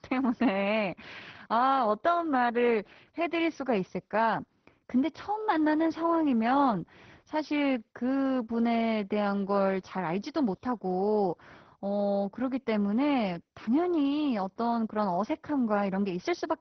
아, 어떤 말을 해드릴 수가 있을까? 근데 처음 만나는 상황이면 사실 그 분에 대한 걸잘 알지도 못하고, 어, 그렇기 때문에 당연히 어떤 그런 어색함과 이런 게 있을